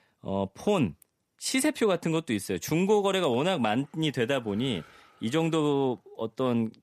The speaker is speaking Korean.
시세표 같은 것도 있어요 중고 거래가 워낙 많이 되다 보니 이 정도 어떤